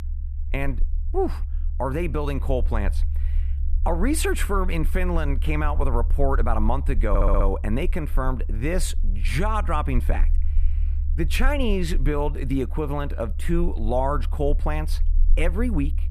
And woof, are they building coal plants? A research firm in Finland came out with a report about a month ago and they confirmed this jaw dropping fact. The Chinese build the equivalent of two large coal plants every week,